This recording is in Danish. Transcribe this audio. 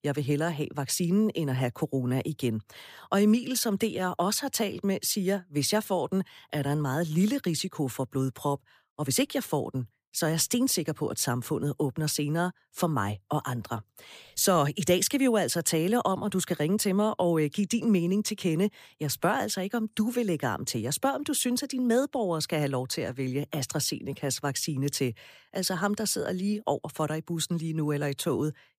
Jeg vil hellere have vaccinen, end at have corona igen. Og Emil, som DR også har talt med, siger, hvis jeg får den, er der en meget lille risiko for blodprop. Og hvis ikke jeg får den, så er jeg stensikker på, at samfundet åbner senere for mig og andre. Så i dag skal vi jo altså tale om, at du skal ringe til mig og give din mening til kende. Jeg spørger altså ikke, om du vil lægge arm til. Jeg spørger, om du synes, at dine medborgere skal have lov til at vælge AstraZeneca's vaccine til. Altså ham, der sidder lige over for dig i bussen lige nu eller i toget.